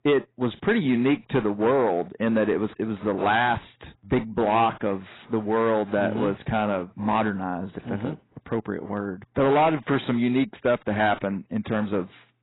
It was pretty unique to the world in that it was it was the last big block of the world that mm-hmm. was kind of modernized, if that's mm-hmm. an appropriate word, that allowed for some unique stuff to happen in terms of